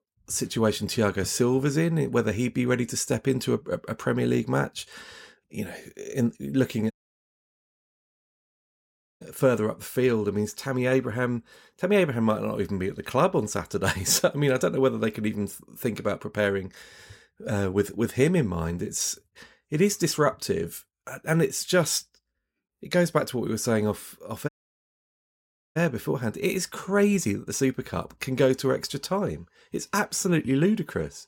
situation Thiago Silva's in. Whether he'd be ready to step into a, a Premier League match. You know, in looking at further up the field, it means Tammy Abraham. Tammy Abraham might not even be at the club on Saturday. So I mean, I don't know whether they can even think about preparing uh, with with him in mind. It's it is disruptive, and it's just. It goes back to what we were saying off off air beforehand. It is crazy that the Super Cup can go to extra time. It's absolutely ludicrous.